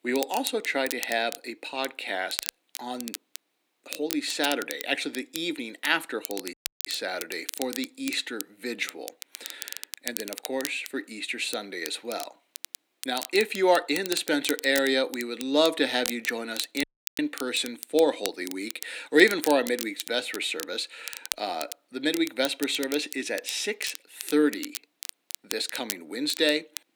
We will also try to have a podcast on Holy Saturday, actually the evening after Holy Saturday for the Easter Vigil. And then of course for Easter Sunday as well now if you are in the spencer area we would love to have you join us in person for holy week or even for our midweek's vesper service uh, the midweek vesper service is at 6.30 this coming wednesday